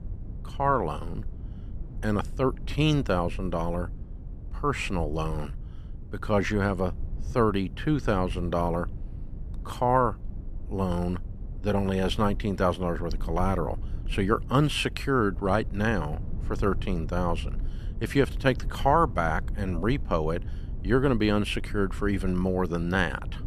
car loan and a $13,000 personal loan because you have a $32,000 car loan loan that only has nineteen thousand dollars worth of collateral so you're unsecured right now for thirteen thousand if you have to take the car back and repo it you're going to be unsecured for even more than that.